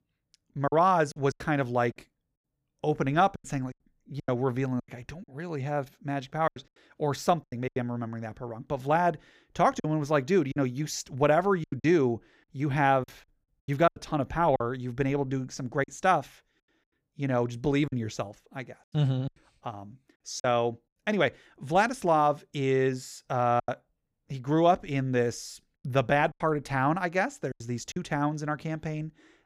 Miraz was kind of like opening up and saying, like, you know, revealing, like, I don't really have magic powers or something. Maybe I'm remembering that part wrong. But Vlad talked to him and was like, dude, you know, you st- whatever you do, you have, you've got a ton of power. You've been able to do some great stuff. You know, just believe in yourself. I guess. Mm-hmm. Um, so anyway, vladislav is uh, he grew up in this the bad part of town, i guess. there's these two towns in our campaign